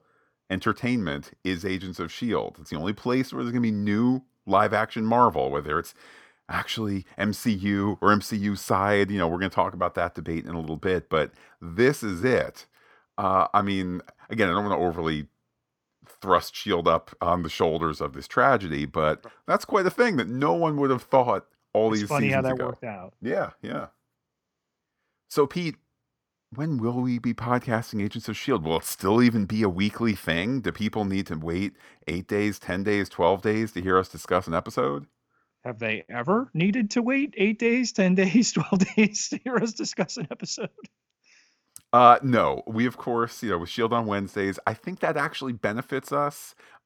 Entertainment is Agents of Shield. It's the only place where there's gonna be new live action Marvel. Whether it's actually MCU or MCU side, you know, we're gonna talk about that debate in a little bit. But this is it. Uh, I mean, again, I don't want to overly thrust Shield up on the shoulders of this tragedy, but that's quite a thing that no one would have thought. All it's these. Funny how that ago. worked out. Yeah, yeah. So Pete. When will we be podcasting Agents of S.H.I.E.L.D.? Will it still even be a weekly thing? Do people need to wait eight days, 10 days, 12 days to hear us discuss an episode? Have they ever needed to wait eight days, 10 days, 12 days to hear us discuss an episode? Uh, no. We, of course, you know, with S.H.I.E.L.D. on Wednesdays, I think that actually benefits us